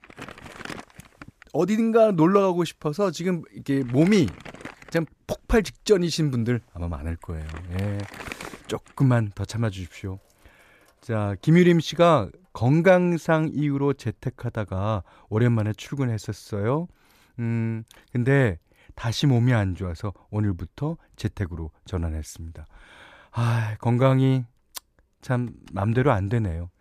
어디든가 놀러 가고 싶어서 지금 이게 몸이 좀 폭발 직전이신 분들 아마 많을 거예요. 예. 조금만 더 참아 주십시오. 자, 김유림 씨가 건강상 이유로 재택하다가 오랜만에 출근했었어요. 음. 근데 다시 몸이 안 좋아서 오늘부터 재택으로 전환했습니다. 아, 건강이 참맘대로안 되네요.